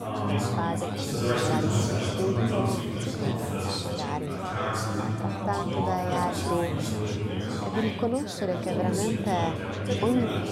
quella fase quando non era riconosciuto, anzi, quando era magari maltrattato dagli altri e di riconoscere che veramente ogni